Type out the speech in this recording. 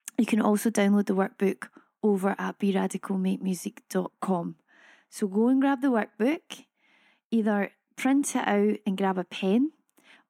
You can also download the workbook over at beradicalmatemusic.com. So go and grab the workbook, either print it out and grab a pen,